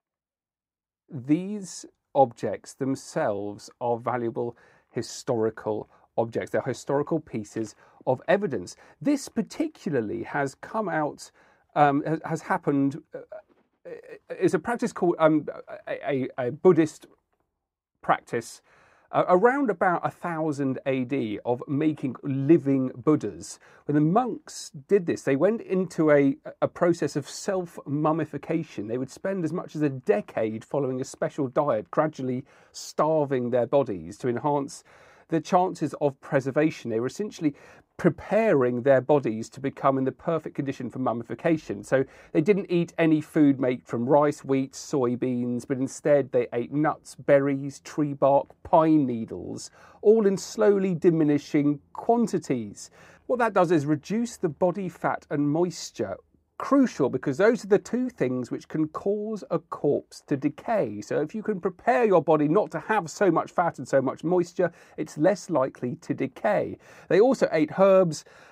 these objects themselves are valuable historical objects. They're historical pieces of evidence. This particularly has come out, um, has, has happened, uh, it's a practice called um, a, a Buddhist practice. Uh, around about a thousand AD, of making living Buddhas, when the monks did this, they went into a, a process of self mummification. They would spend as much as a decade following a special diet, gradually starving their bodies to enhance their chances of preservation. They were essentially Preparing their bodies to become in the perfect condition for mummification. So they didn't eat any food made from rice, wheat, soybeans, but instead they ate nuts, berries, tree bark, pine needles, all in slowly diminishing quantities. What that does is reduce the body fat and moisture. Crucial because those are the two things which can cause a corpse to decay. So, if you can prepare your body not to have so much fat and so much moisture, it's less likely to decay. They also ate herbs,